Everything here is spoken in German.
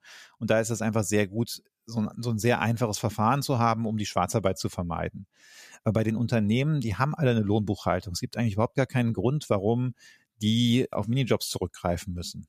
und da ist das einfach sehr gut. So ein, so ein sehr einfaches Verfahren zu haben, um die Schwarzarbeit zu vermeiden. Aber bei den Unternehmen, die haben alle eine Lohnbuchhaltung. Es gibt eigentlich überhaupt gar keinen Grund, warum die auf Minijobs zurückgreifen müssen.